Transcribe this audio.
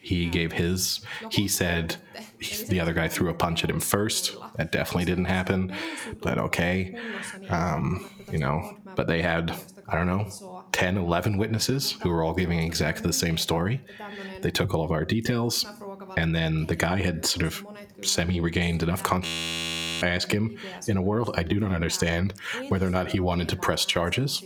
he gave his he said he, the other guy threw a punch at him first that definitely didn't happen but okay um, you know but they had i don't know 10 11 witnesses who were all giving exactly the same story. They took all of our details and then the guy had sort of semi regained enough consciousness ask him in a world I do not understand whether or not he wanted to press charges.